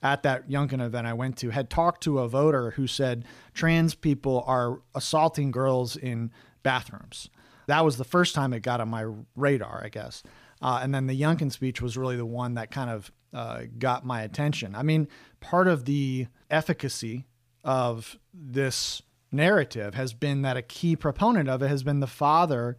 at that Yunkin event I went to, had talked to a voter who said trans people are assaulting girls in bathrooms. That was the first time it got on my radar, I guess, uh, and then the Yunkin speech was really the one that kind of uh, got my attention. I mean, part of the efficacy of this narrative has been that a key proponent of it has been the father.